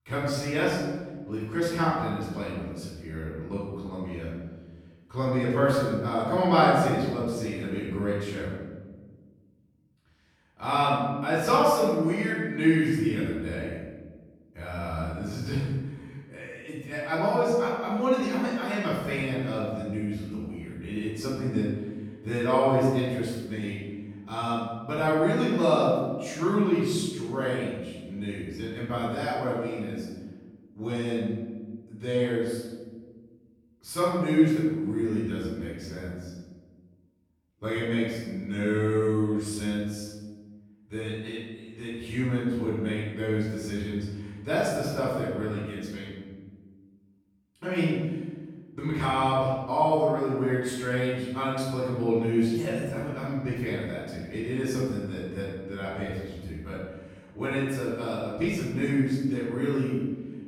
come see us. I believe Chris Compton is playing with us. If you're a local Columbia, Columbia person, uh, come on by and see us. We'd love to see you. It'll be a great show. Um, I saw some weird news the other day. Uh, this is. Just, it, I'm always. I'm one of the. i I am a fan of the news of the weird. It, it's something that, that always interests me. Um, but I really love truly strange news, and, and by that, what I mean is when there's some news that really doesn't make sense. Like it makes no sense that it that humans would make those decisions. That's the stuff that really gets me. I mean. The macabre, all the really weird, strange, unexplicable news. Yeah, that's, I'm, a, I'm a big fan of that too. It, it is something that, that that I pay attention to. But when it's a a piece of news that really